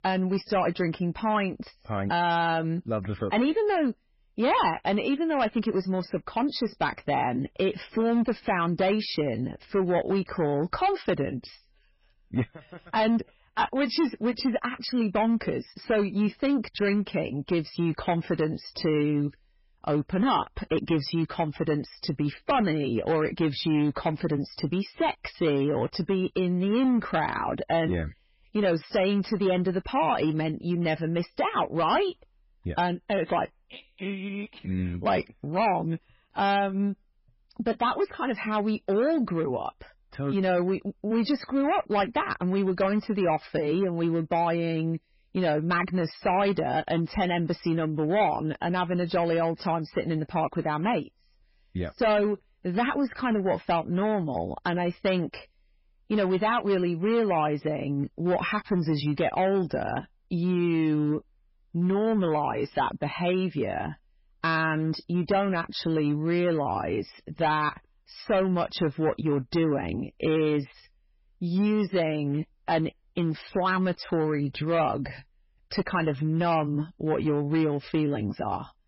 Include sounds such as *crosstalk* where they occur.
and we started drinking pints. Pints, um, lovely. And even though, yeah, and even though I think it was more subconscious back then, it formed the foundation for what we call confidence. *laughs* and uh, which is which is actually bonkers. So you think drinking gives you confidence to open up? It gives you confidence to be funny, or it gives you confidence to be sexy, or to be in the in crowd. And. Yeah. You know, staying to the end of the party meant you never missed out, right? Yeah. And, and it's like, mm. like wrong. Um, but that was kind of how we all grew up. Totally. You know, we we just grew up like that, and we were going to the office, and we were buying, you know, Magnus cider and Ten Embassy Number One, and having a jolly old time sitting in the park with our mates. Yeah. So that was kind of what felt normal, and I think. You know, without really realizing what happens as you get older, you normalize that behavior and you don't actually realize that so much of what you're doing is using an inflammatory drug to kind of numb what your real feelings are.